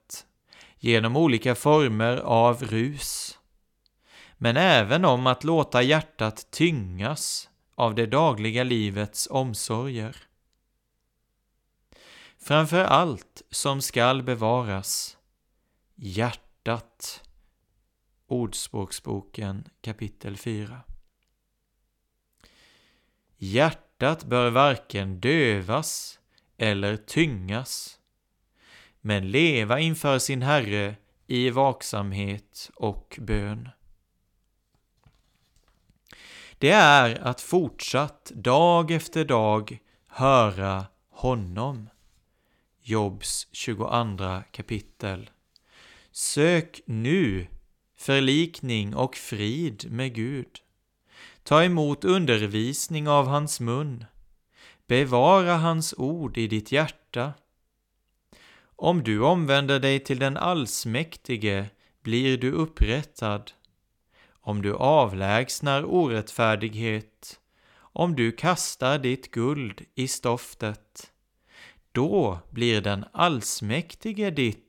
genom olika former av rus men även om att låta hjärtat tyngas av det dagliga livets omsorger. Framför allt som skall bevaras, hjärtat. Ordspråksboken kapitel 4. Hjärtat bör varken dövas eller tyngas, men leva inför sin Herre i vaksamhet och bön. Det är att fortsatt dag efter dag höra honom. Jobs 22 kapitel Sök nu förlikning och frid med Gud. Ta emot undervisning av hans mun. Bevara hans ord i ditt hjärta. Om du omvänder dig till den allsmäktige blir du upprättad. Om du avlägsnar orättfärdighet. Om du kastar ditt guld i stoftet då blir den allsmäktige